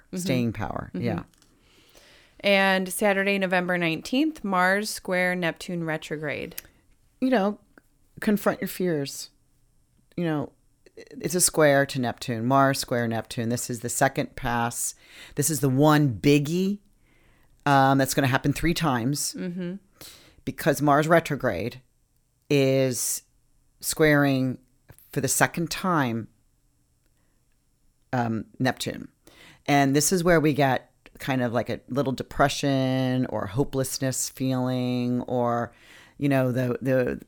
staying power. Mm-hmm. Yeah. And Saturday, November 19th, Mars square Neptune retrograde. You know, confront your fears. You know, it's a square to Neptune, Mars square Neptune. This is the second pass. This is the one biggie um, that's going to happen three times mm-hmm. because Mars retrograde is squaring for the second time um, Neptune. And this is where we get kind of like a little depression or hopelessness feeling or you know the the,